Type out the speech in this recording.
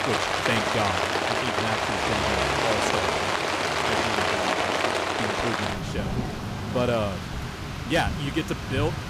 which thank god i think maxi's going to be an all-star point guard i really believe that the improvement he's shown but um yeah, you get to build